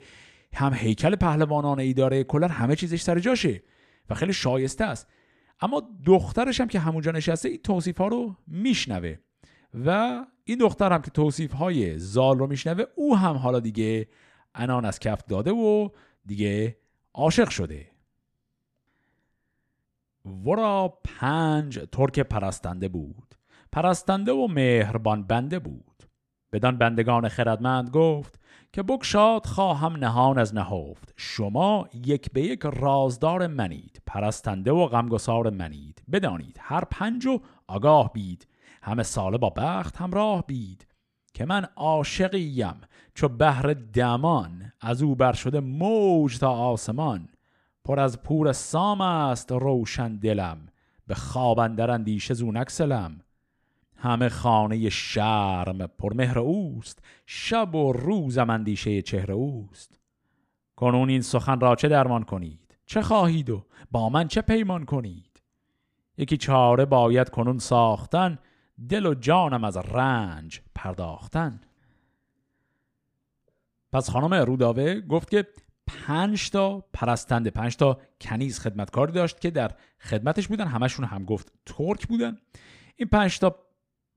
هم هیکل پهلوانانه ای داره همه چیزش سر جاشه و خیلی شایسته است اما دخترش هم که همونجا نشسته این توصیف ها رو میشنوه و این دخترم هم که توصیف های زال رو میشنوه او هم حالا دیگه انان از کف داده و دیگه عاشق شده ورا پنج ترک پرستنده بود پرستنده و مهربان بنده بود بدان بندگان خردمند گفت که بکشاد خواهم نهان از نهفت شما یک به یک رازدار منید پرستنده و غمگسار منید بدانید هر پنج و آگاه بید همه ساله با بخت همراه بید که من عاشقییم چو بهر دمان از او بر شده موج تا آسمان پر از پور سام است روشن دلم به خوابندر اندیشه زونک اکسلم همه خانه شرم پر مهر اوست شب و روزم اندیشه چهر اوست کنون این سخن را چه درمان کنید؟ چه خواهید و با من چه پیمان کنید؟ یکی چاره باید کنون ساختن دل و جانم از رنج پرداختن پس خانم روداوه گفت که پنج تا پرستنده پنج تا کنیز خدمتکاری داشت که در خدمتش بودن همشون هم گفت ترک بودن این پنج تا